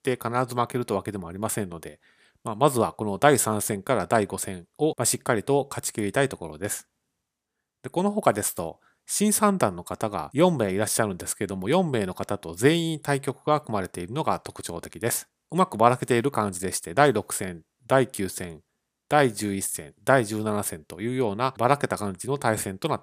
て必ず負けるというわけでもありませんので、まあ、まずはこの第3戦から第5戦をしっかりと勝ち切りたいところですで。この他ですと、新三段の方が4名いらっしゃるんですけれども、4名の方と全員対局が組まれているのが特徴的です。うまくばらけている感じでして、第6戦、第9戦、第11戦第17戦というようなばらけた感じの対戦とな